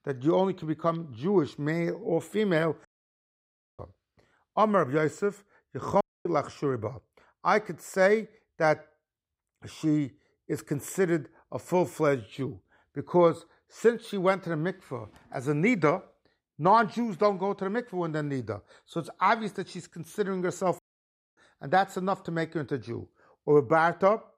that you only can become Jewish, male or female, mikveh. I could say that she is considered a full fledged Jew. Because since she went to the mikveh as a nida, non Jews don't go to the mikveh when they're nida. So it's obvious that she's considering herself And that's enough to make her into a Jew. Or barter,